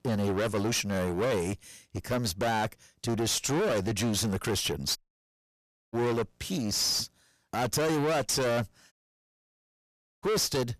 in a revolutionary way. He comes back to destroy the Jews and the Christians world of peace. I tell you what, uh, uh, twisted,